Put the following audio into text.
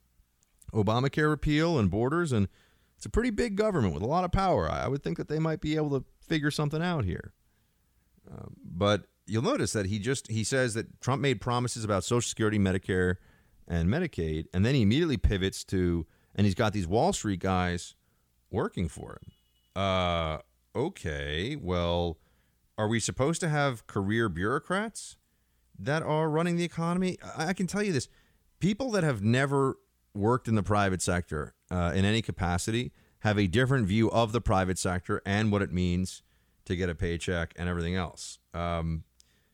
Obamacare repeal and borders and it's a pretty big government with a lot of power I would think that they might be able to figure something out here uh, but you'll notice that he just he says that Trump made promises about social security medicare and medicaid and then he immediately pivots to and he's got these wall street guys working for him uh okay well are we supposed to have career bureaucrats that are running the economy I, I can tell you this people that have never Worked in the private sector uh, in any capacity, have a different view of the private sector and what it means to get a paycheck and everything else. Um,